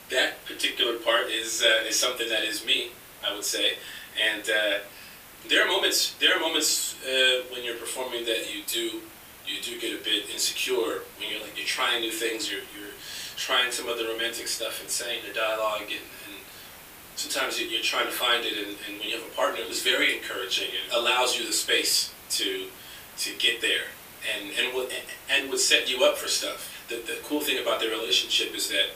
that particular part is, uh, is something that is me, I would say. And uh, there are moments, there are moments uh, when you're performing that you do, you do get a bit insecure when you're, like, you're trying new things, you're, you're trying some of the romantic stuff and saying the dialogue. And, and sometimes you're trying to find it. And, and when you have a partner who's very encouraging and allows you the space to, to get there. And and would and would set you up for stuff. The the cool thing about their relationship is that